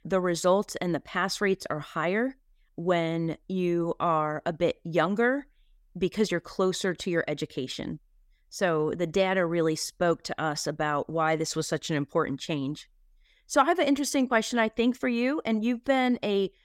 The results and the pass rates are higher when you are a bit younger because you're closer to your education. So the data really spoke to us about why this was such an important change. So, I have an interesting question, I think, for you. And you've been a